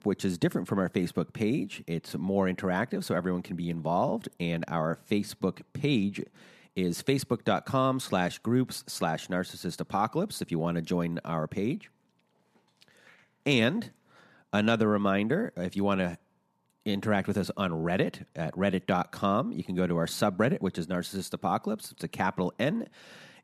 which is different from our Facebook page. It's more interactive, so everyone can be involved. And our Facebook page is facebook.com slash groups slash narcissist apocalypse if you want to join our page. And another reminder if you want to interact with us on Reddit at reddit.com, you can go to our subreddit, which is narcissist apocalypse. It's a capital N